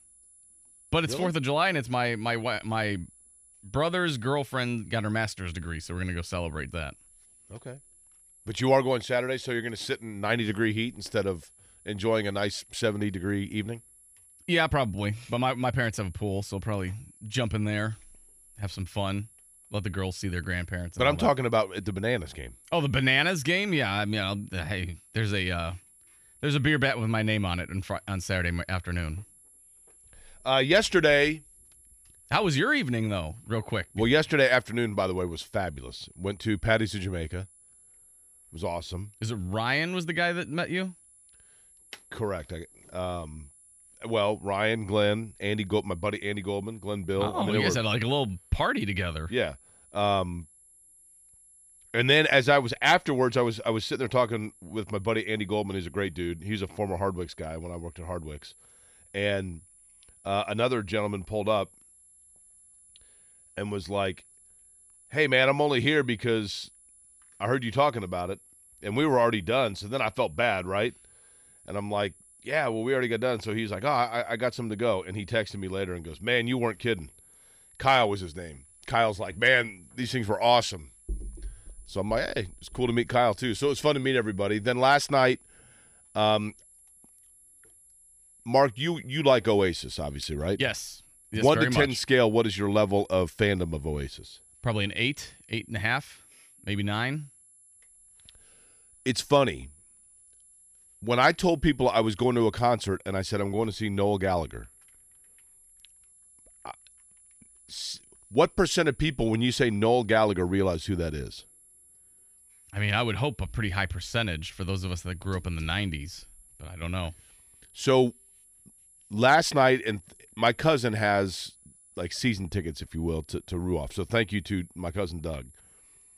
but it's Fourth really? of July, and it's my my my brother's girlfriend got her master's degree, so we're gonna go celebrate that. okay. But you are going Saturday, so you're gonna sit in ninety degree heat instead of enjoying a nice 70 degree evening yeah probably but my, my parents have a pool so I'll probably jump in there have some fun let the girls see their grandparents but i'm talking that. about the bananas game oh the bananas game yeah i mean I'll, uh, hey there's a uh, there's a beer bat with my name on it and fr- on saturday afternoon uh, yesterday how was your evening though real quick well yesterday afternoon by the way was fabulous went to patty's in jamaica it was awesome is it ryan was the guy that met you correct um well ryan glenn andy my buddy andy goldman glenn bill oh, and you guys were, had like a little party together yeah um and then as i was afterwards i was i was sitting there talking with my buddy andy goldman he's a great dude he's a former hardwicks guy when i worked at hardwicks and uh, another gentleman pulled up and was like hey man i'm only here because i heard you talking about it and we were already done so then i felt bad right and I'm like, yeah, well, we already got done. So he's like, oh, I, I got something to go. And he texted me later and goes, man, you weren't kidding. Kyle was his name. Kyle's like, man, these things were awesome. So I'm like, hey, it's cool to meet Kyle, too. So it was fun to meet everybody. Then last night, um, Mark, you, you like Oasis, obviously, right? Yes. yes One very to 10 much. scale, what is your level of fandom of Oasis? Probably an eight, eight and a half, maybe nine. It's funny. When I told people I was going to a concert and I said, I'm going to see Noel Gallagher, what percent of people, when you say Noel Gallagher, realize who that is? I mean, I would hope a pretty high percentage for those of us that grew up in the 90s, but I don't know. So last night, and th- my cousin has like season tickets, if you will, to, to Ruoff. So thank you to my cousin Doug